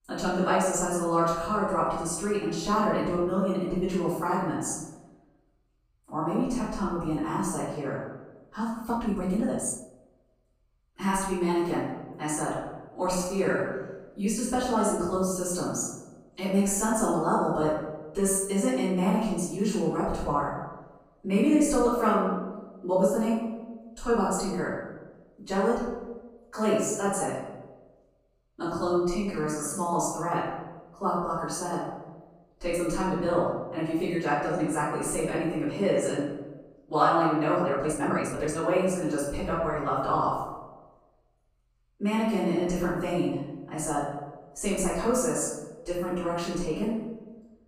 a chunk of ice the size of a large car dropped to the street and shattered into a million individual fragments or maybe tecton would be an asset here how the fuck do we break into this it has to be Mannequin, I said. Or Sphere. Used to specialize in closed systems. It makes sense on a level, but this isn't in Mannequin's usual repertoire. Maybe they stole it from. what was the name? Toybox Tinker. Gelid? Glace, that's it. A clone Tinker is the smallest threat, Clockblocker said. Takes some time to build, and if you figure Jack doesn't exactly save anything of his, and. well, I don't even know how they replace memories, but there's no way he's gonna just pick up where he left off. Mannequin in a different vein, I said. Same psychosis, different direction taken?